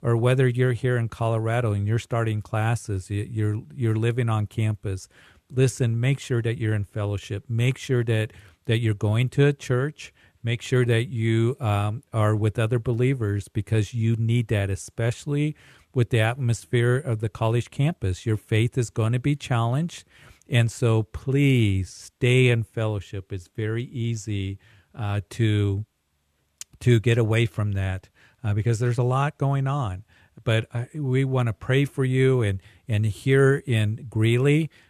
or whether you're here in Colorado and you're starting classes, you're you're living on campus. Listen, make sure that you're in fellowship. Make sure that, that you're going to a church. Make sure that you um, are with other believers because you need that, especially with the atmosphere of the college campus. Your faith is going to be challenged. And so please stay in fellowship. It's very easy uh, to to get away from that uh, because there's a lot going on. but I, we want to pray for you and and here in Greeley.